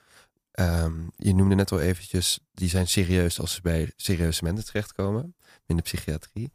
Uh, je noemde net al eventjes, die zijn serieus als ze bij serieuze mensen terechtkomen in de psychiatrie.